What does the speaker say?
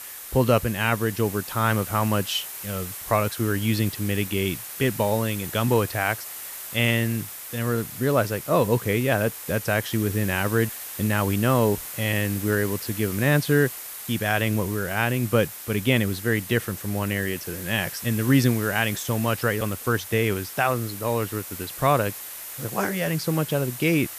pulled up an average over time of how much of products we were using to mitigate bitballing and gumbo attacks and then we realized, like, oh, okay, yeah, that that's actually within average, and now we know, and we were able to give them an answer. Keep adding what we were adding, but but again, it was very different from one area to the next. And the reason we were adding so much right on the first day it was thousands of dollars worth of this product. I was like, why are you adding so much out of the gate?